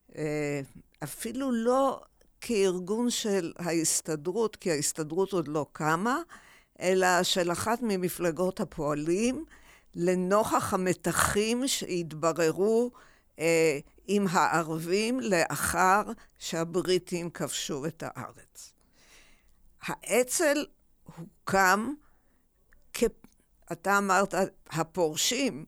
אפילו לא כארגון של ההסתדרות, כי ההסתדרות עוד לא קמה, אלא של אחת ממפלגות הפועלים, לנוכח המתחים שהתבררו, עם הערבים לאחר שהבריטים כבשו את הארץ. האצל הוקם כ... אתה אמרת, הפורשים,